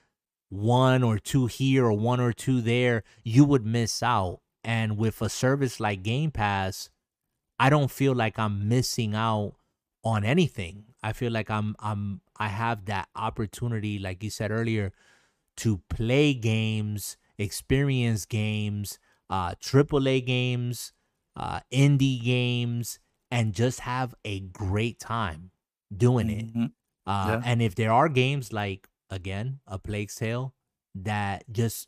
one or two here or one or two there, you would miss out. And with a service like Game Pass, I don't feel like I'm missing out on anything. I feel like I'm I'm I have that opportunity, like you said earlier, to play games, experience games, uh triple A games, uh indie games. And just have a great time doing mm-hmm. it uh, yeah. and if there are games like again, a plague sale that just